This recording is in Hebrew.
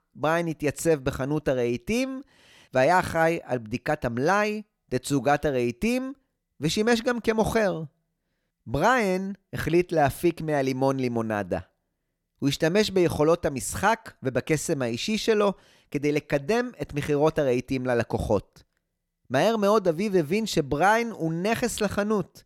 בריין התייצב בחנות הרהיטים והיה חי על בדיקת המלאי, תצוגת הרהיטים, ושימש גם כמוכר. בריין החליט להפיק מהלימון לימונדה. הוא השתמש ביכולות המשחק ובקסם האישי שלו כדי לקדם את מכירות הרהיטים ללקוחות. מהר מאוד אביו הבין שבריין הוא נכס לחנות,